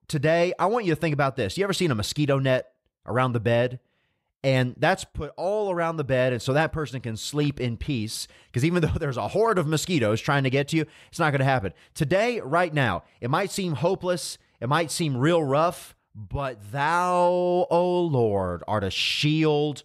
today, I want you to think about this. You ever seen a mosquito net around the bed? and that's put all around the bed and so that person can sleep in peace because even though there's a horde of mosquitoes trying to get to you it's not going to happen today right now it might seem hopeless it might seem real rough but thou o oh lord art a shield